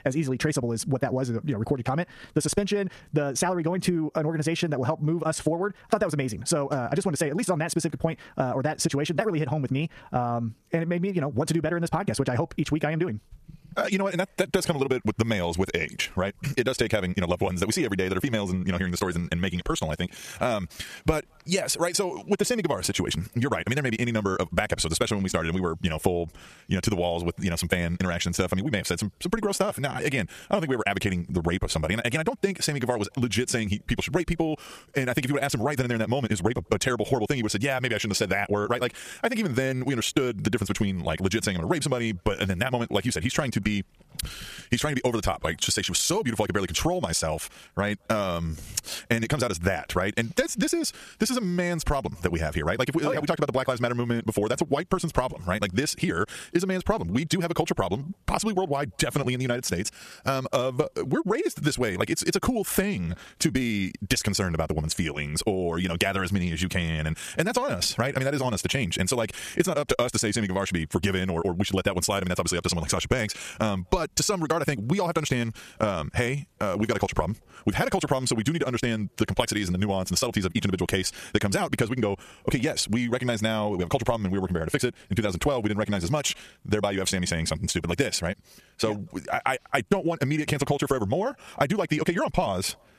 as easily traceable as what that was you know recorded comment the suspension the salary going to an organization that will help move us forward i thought that was amazing so uh, i just wanted to say at least on that specific point uh, or that situation that really hit home with me um, and it made me you know want to do better in this podcast which i hope each week i am doing uh, you know what, and that that does come a little bit with the males with age, right? It does take having you know loved ones that we see every day that are females, and you know hearing the stories and and making it personal. I think, Um but yes, right. So with the Sammy Guevara situation, you're right. I mean, there may be any number of back episodes, especially when we started and we were you know full. You know, to the walls with you know some fan interaction and stuff. I mean, we may have said some some pretty gross stuff. Now, again, I don't think we ever advocating the rape of somebody. And again, I don't think Sammy Guevara was legit saying he people should rape people. And I think if you would have asked him right then and there in that moment, is rape a, a terrible, horrible thing? He would have said, "Yeah, maybe I shouldn't have said that word." Right, like. I think even then we understood the difference between like legit saying I'm going to rape somebody but and then that moment like you said he's trying to be he's trying to be over the top like just to say she was so beautiful I could barely control myself right um and it comes out as that right and that's this is this is a man's problem that we have here, right? Like if we, oh, yeah. we talked about the Black Lives Matter movement before, that's a white person's problem, right? Like this here is a man's problem. We do have a culture problem, possibly worldwide, definitely in the United States. Um, of uh, we're raised this way, like it's it's a cool thing to be disconcerned about the woman's feelings or you know gather as many as you can and and that's on us right i mean that is on us to change and so like it's not up to us to say Sammy Guevara should be forgiven or or we should let that one slide i mean that's obviously up to someone like sasha banks um, but to some regard i think we all have to understand um, hey uh, we've got a culture problem we've had a culture problem so we do need to understand the complexities and the nuance and the subtleties of each individual case that comes out because we can go, okay, yes, we recognize now that we have a culture problem and we were working very hard to fix it. In 2012, we didn't recognize as much. Thereby, you have Sammy saying something stupid like this, right? So yeah. I, I, I don't want immediate cancel culture forevermore. I do like the, okay, you're on pause